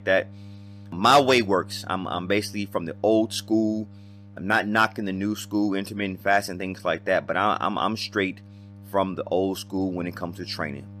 that. My way works. I'm, I'm basically from the old school. I'm not knocking the new school, intermittent fasting, things like that. But I'm, I'm straight from the old school when it comes to training,